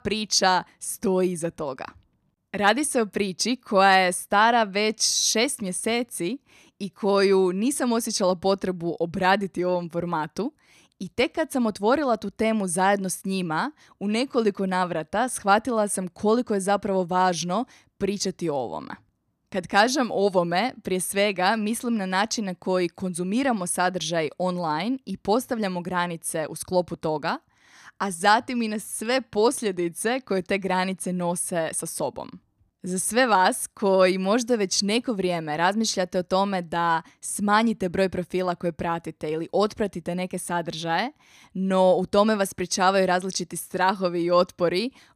priča stoji iza toga. Radi se o priči koja je stara već šest mjeseci i koju nisam osjećala potrebu obraditi u ovom formatu i tek kad sam otvorila tu temu zajedno s njima, u nekoliko navrata shvatila sam koliko je zapravo važno pričati o ovome. Kad kažem ovome, prije svega mislim na način na koji konzumiramo sadržaj online i postavljamo granice u sklopu toga, a zatim i na sve posljedice koje te granice nose sa sobom. Za sve vas koji možda već neko vrijeme razmišljate o tome da smanjite broj profila koje pratite ili otpratite neke sadržaje, no u tome vas pričavaju različiti strahovi i otpori,